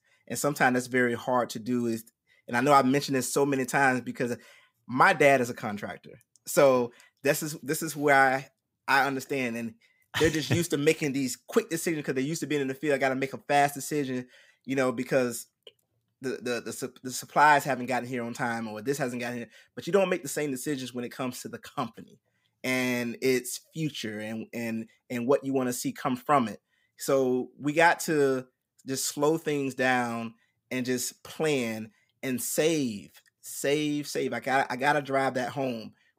And sometimes that's very hard to do. Is and I know I've mentioned this so many times because my dad is a contractor, so this is this is where I I understand. And they're just used to making these quick decisions because they're used to being in the field. I got to make a fast decision, you know, because the, the the the supplies haven't gotten here on time or this hasn't gotten here. But you don't make the same decisions when it comes to the company and its future and, and and what you want to see come from it so we got to just slow things down and just plan and save save save i got i got to drive that home